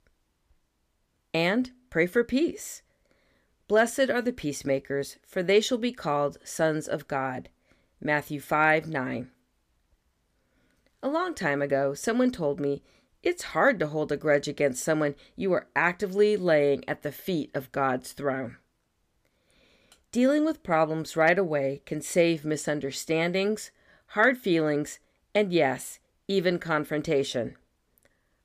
And pray for peace. Blessed are the peacemakers, for they shall be called sons of God. Matthew 5 9. A long time ago, someone told me, It's hard to hold a grudge against someone you are actively laying at the feet of God's throne. Dealing with problems right away can save misunderstandings, hard feelings, and yes, even confrontation.